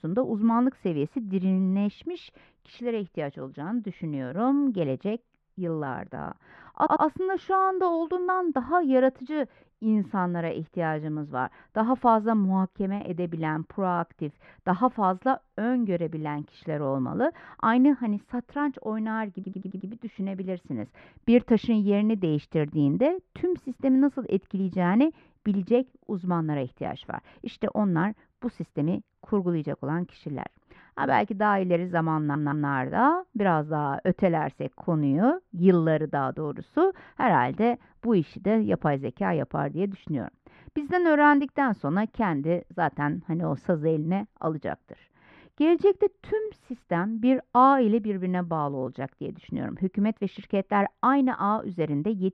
uzmanlık seviyesi dirinleşmiş kişilere ihtiyaç olacağını düşünüyorum gelecek yıllarda. Aslında şu anda olduğundan daha yaratıcı insanlara ihtiyacımız var. Daha fazla muhakeme edebilen, proaktif, daha fazla öngörebilen kişiler olmalı. Aynı hani satranç oynar gibi düşünebilirsiniz. Bir taşın yerini değiştirdiğinde tüm sistemi nasıl etkileyeceğini bilecek uzmanlara ihtiyaç var. İşte onlar bu sistemi kurgulayacak olan kişiler. Ha belki daha ileri zamanlarda biraz daha ötelersek konuyu, yılları daha doğrusu herhalde bu işi de yapay zeka yapar diye düşünüyorum. Bizden öğrendikten sonra kendi zaten hani o sazı eline alacaktır. Gelecekte tüm sistem bir ağ ile birbirine bağlı olacak diye düşünüyorum. Hükümet ve şirketler aynı ağ üzerinde